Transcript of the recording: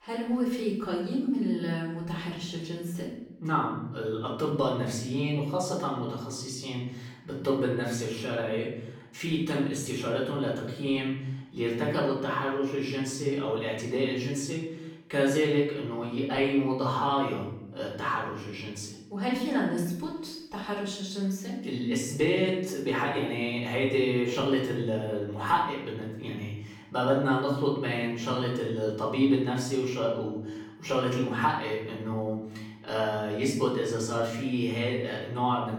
هل هو في قيم من المتحرش الجنسي؟ نعم الأطباء النفسيين وخاصة المتخصصين بالطب النفسي الشرعي في تم استشارتهم لتقييم اللي ارتكبوا التحرش الجنسي أو الاعتداء الجنسي كذلك أنه يقيموا ضحايا التحرش الجنسي وهل فينا نثبت تحرش الجنسي؟ الإثبات بحق يعني هيدي شغلة المحقق يعني ما بدنا نخلط بين شغلة الطبيب النفسي وشغلة المحقق إنه يثبت إذا صار في نوع من